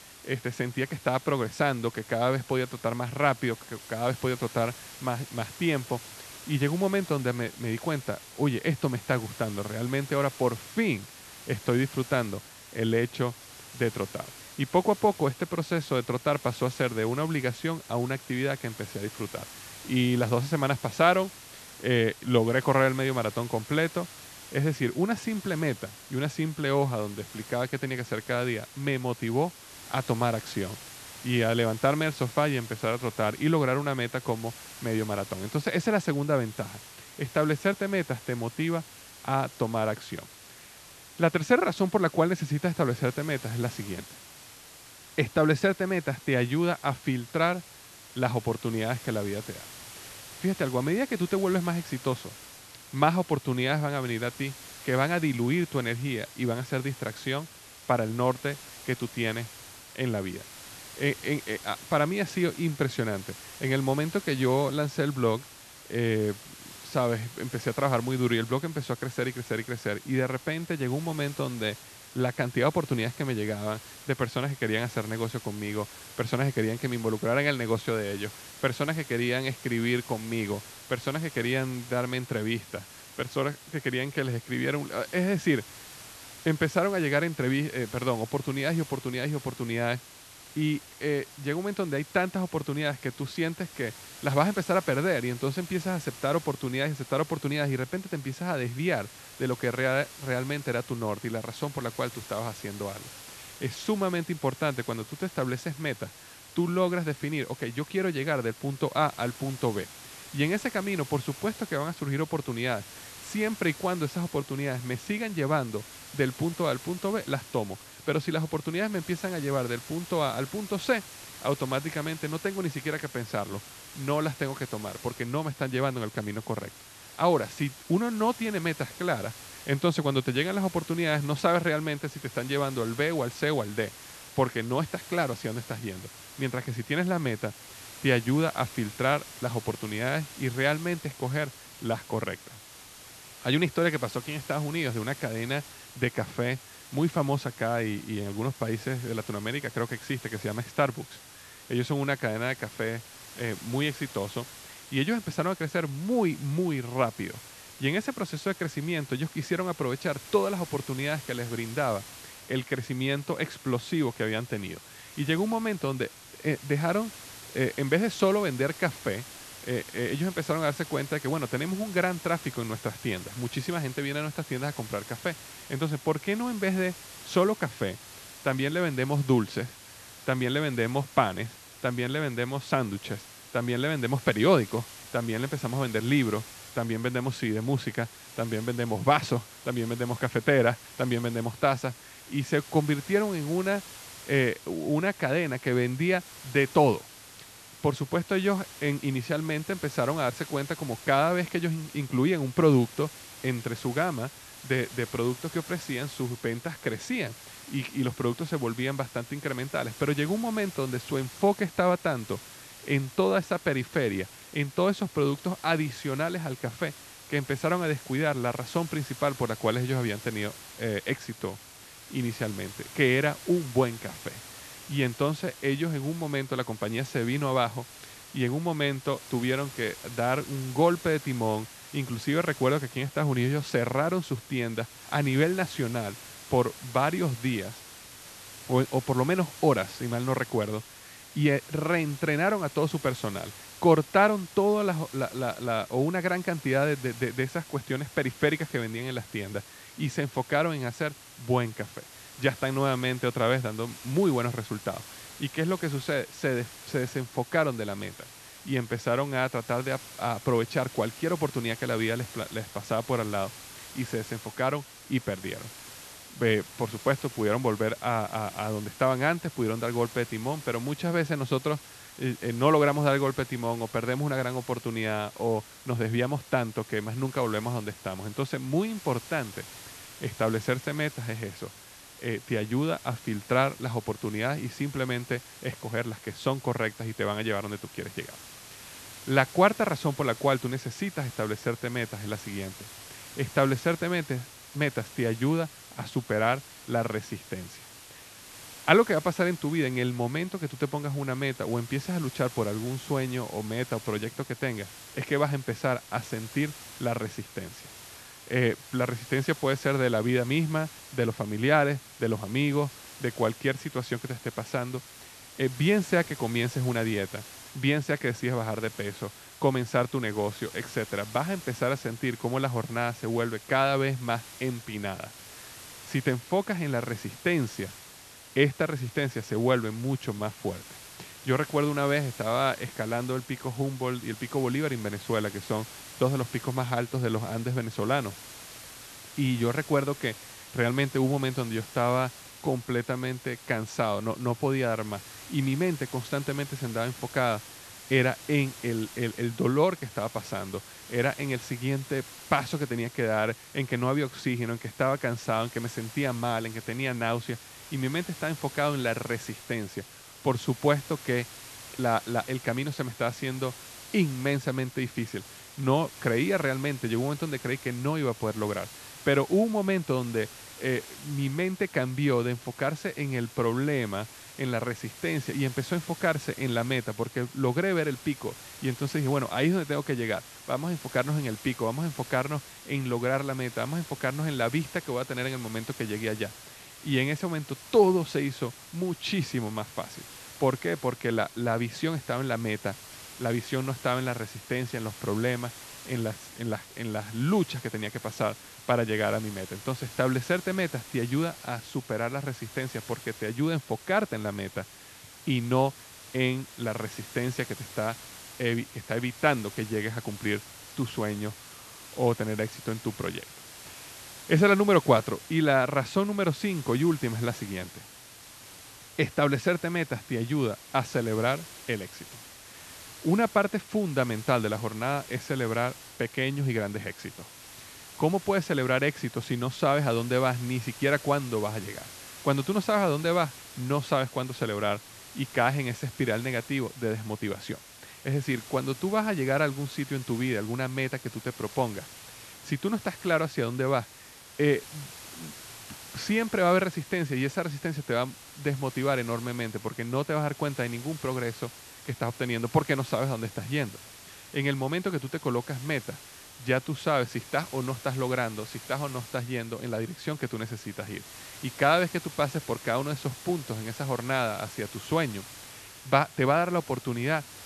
este, sentía que estaba progresando, que cada vez podía trotar más rápido, que cada vez podía trotar más, más tiempo. Y llegó un momento donde me, me di cuenta: oye, esto me está gustando, realmente ahora por fin estoy disfrutando el hecho de trotar. Y poco a poco este proceso de trotar pasó a ser de una obligación a una actividad que empecé a disfrutar. Y las 12 semanas pasaron, eh, logré correr el medio maratón completo. Es decir, una simple meta y una simple hoja donde explicaba qué tenía que hacer cada día me motivó a tomar acción y a levantarme del sofá y empezar a trotar y lograr una meta como medio maratón. Entonces, esa es la segunda ventaja. Establecerte metas te motiva a tomar acción. La tercera razón por la cual necesitas establecerte metas es la siguiente. Establecerte metas te ayuda a filtrar las oportunidades que la vida te da. Fíjate algo, a medida que tú te vuelves más exitoso. Más oportunidades van a venir a ti que van a diluir tu energía y van a ser distracción para el norte que tú tienes en la vida. Eh, eh, eh, para mí ha sido impresionante. En el momento que yo lancé el blog... Eh, ¿sabes? Empecé a trabajar muy duro y el blog empezó a crecer y crecer y crecer. Y de repente llegó un momento donde la cantidad de oportunidades que me llegaban de personas que querían hacer negocio conmigo, personas que querían que me involucraran en el negocio de ellos, personas que querían escribir conmigo, personas que querían darme entrevistas, personas que querían que les escribiera. Un... Es decir, empezaron a llegar entrev... eh, perdón, oportunidades y oportunidades y oportunidades. Y eh, llega un momento donde hay tantas oportunidades que tú sientes que las vas a empezar a perder y entonces empiezas a aceptar oportunidades y aceptar oportunidades y de repente te empiezas a desviar de lo que real, realmente era tu norte y la razón por la cual tú estabas haciendo algo. Es sumamente importante cuando tú te estableces metas, tú logras definir, ok, yo quiero llegar del punto A al punto B. Y en ese camino, por supuesto que van a surgir oportunidades. Siempre y cuando esas oportunidades me sigan llevando del punto A al punto B, las tomo. Pero si las oportunidades me empiezan a llevar del punto A al punto C, automáticamente no tengo ni siquiera que pensarlo, no las tengo que tomar porque no me están llevando en el camino correcto. Ahora, si uno no tiene metas claras, entonces cuando te llegan las oportunidades no sabes realmente si te están llevando al B o al C o al D, porque no estás claro hacia dónde estás yendo. Mientras que si tienes la meta, te ayuda a filtrar las oportunidades y realmente escoger las correctas. Hay una historia que pasó aquí en Estados Unidos de una cadena de café muy famosa acá y, y en algunos países de Latinoamérica, creo que existe, que se llama Starbucks. Ellos son una cadena de café eh, muy exitoso y ellos empezaron a crecer muy, muy rápido. Y en ese proceso de crecimiento, ellos quisieron aprovechar todas las oportunidades que les brindaba el crecimiento explosivo que habían tenido. Y llegó un momento donde eh, dejaron, eh, en vez de solo vender café, eh, eh, ellos empezaron a darse cuenta de que, bueno, tenemos un gran tráfico en nuestras tiendas. Muchísima gente viene a nuestras tiendas a comprar café. Entonces, ¿por qué no en vez de solo café, también le vendemos dulces, también le vendemos panes, también le vendemos sándwiches, también le vendemos periódicos, también le empezamos a vender libros, también vendemos sí de música, también vendemos vasos, también vendemos cafeteras, también vendemos tazas? Y se convirtieron en una, eh, una cadena que vendía de todo. Por supuesto, ellos en, inicialmente empezaron a darse cuenta como cada vez que ellos in, incluían un producto entre su gama de, de productos que ofrecían, sus ventas crecían y, y los productos se volvían bastante incrementales. Pero llegó un momento donde su enfoque estaba tanto en toda esa periferia, en todos esos productos adicionales al café, que empezaron a descuidar la razón principal por la cual ellos habían tenido eh, éxito inicialmente, que era un buen café. Y entonces ellos en un momento, la compañía se vino abajo y en un momento tuvieron que dar un golpe de timón. Inclusive recuerdo que aquí en Estados Unidos ellos cerraron sus tiendas a nivel nacional por varios días o, o por lo menos horas, si mal no recuerdo. Y reentrenaron a todo su personal, cortaron toda la, la, la, la o una gran cantidad de, de, de esas cuestiones periféricas que vendían en las tiendas y se enfocaron en hacer buen café. Ya están nuevamente, otra vez, dando muy buenos resultados. Y qué es lo que sucede? Se, de, se desenfocaron de la meta y empezaron a tratar de a, a aprovechar cualquier oportunidad que la vida les, les pasaba por al lado y se desenfocaron y perdieron. Eh, por supuesto, pudieron volver a, a, a donde estaban antes, pudieron dar golpe de timón, pero muchas veces nosotros eh, no logramos dar el golpe de timón o perdemos una gran oportunidad o nos desviamos tanto que más nunca volvemos a donde estamos. Entonces, muy importante establecerse metas es eso. Eh, te ayuda a filtrar las oportunidades y simplemente escoger las que son correctas y te van a llevar a donde tú quieres llegar. La cuarta razón por la cual tú necesitas establecerte metas es la siguiente. Establecerte metas metas te ayuda a superar la resistencia. Algo que va a pasar en tu vida en el momento que tú te pongas una meta o empieces a luchar por algún sueño o meta o proyecto que tengas, es que vas a empezar a sentir la resistencia. Eh, la resistencia puede ser de la vida misma, de los familiares, de los amigos, de cualquier situación que te esté pasando. Bien sea que comiences una dieta, bien sea que decidas bajar de peso, comenzar tu negocio, etcétera, vas a empezar a sentir cómo la jornada se vuelve cada vez más empinada. Si te enfocas en la resistencia, esta resistencia se vuelve mucho más fuerte. Yo recuerdo una vez estaba escalando el Pico Humboldt y el Pico Bolívar en Venezuela, que son dos de los picos más altos de los Andes venezolanos. Y yo recuerdo que realmente hubo un momento donde yo estaba Completamente cansado, no, no podía dar más. Y mi mente constantemente se andaba enfocada, era en el, el, el dolor que estaba pasando, era en el siguiente paso que tenía que dar, en que no había oxígeno, en que estaba cansado, en que me sentía mal, en que tenía náuseas. Y mi mente estaba enfocada en la resistencia. Por supuesto que la, la, el camino se me está haciendo inmensamente difícil. No creía realmente, llegó un momento donde creí que no iba a poder lograr. Pero hubo un momento donde eh, mi mente cambió de enfocarse en el problema, en la resistencia, y empezó a enfocarse en la meta, porque logré ver el pico. Y entonces dije, bueno, ahí es donde tengo que llegar. Vamos a enfocarnos en el pico, vamos a enfocarnos en lograr la meta, vamos a enfocarnos en la vista que voy a tener en el momento que llegué allá. Y en ese momento todo se hizo muchísimo más fácil. ¿Por qué? Porque la, la visión estaba en la meta. La visión no estaba en la resistencia, en los problemas, en las, en, las, en las luchas que tenía que pasar para llegar a mi meta. Entonces, establecerte metas te ayuda a superar las resistencias porque te ayuda a enfocarte en la meta y no en la resistencia que te está, evi- que está evitando que llegues a cumplir tu sueño o tener éxito en tu proyecto. Esa es la número cuatro. Y la razón número cinco y última es la siguiente. Establecerte metas te ayuda a celebrar el éxito. Una parte fundamental de la jornada es celebrar pequeños y grandes éxitos. ¿Cómo puedes celebrar éxitos si no sabes a dónde vas, ni siquiera cuándo vas a llegar? Cuando tú no sabes a dónde vas, no sabes cuándo celebrar y caes en ese espiral negativo de desmotivación. Es decir, cuando tú vas a llegar a algún sitio en tu vida, alguna meta que tú te propongas, si tú no estás claro hacia dónde vas, eh, siempre va a haber resistencia y esa resistencia te va a desmotivar enormemente porque no te vas a dar cuenta de ningún progreso que estás obteniendo porque no sabes a dónde estás yendo. En el momento que tú te colocas metas, ya tú sabes si estás o no estás logrando, si estás o no estás yendo en la dirección que tú necesitas ir. Y cada vez que tú pases por cada uno de esos puntos en esa jornada hacia tu sueño, va, te va a dar la oportunidad